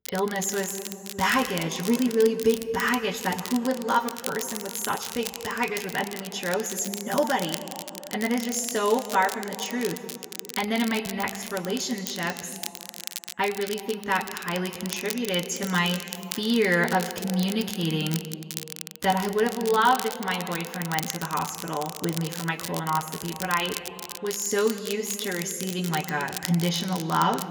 illness was baggage, really, really big baggage. That who would love a person with such big baggage with endometriosis? Nobody. And that is just so far from the truth and then in my next relationships i really think that highly contributed to my fear of communicating that i would have loved if my boyfriend went to the hospital with me for my colonoscopy but i was so used to receiving like a conditional love